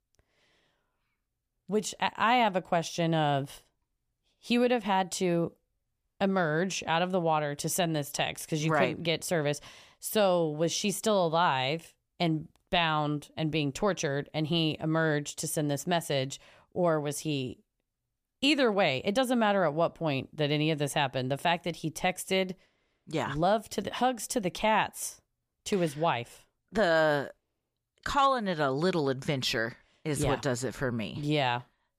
Which I have a question of he would have had to emerge out of the water to send this text because you right. couldn't get service. So was she still alive and bound and being tortured and he emerged to send this message or was he Either way, it doesn't matter at what point that any of this happened. The fact that he texted yeah. love to the hugs to the cats to his wife. The calling it a little adventure is yeah. what does it for me. Yeah.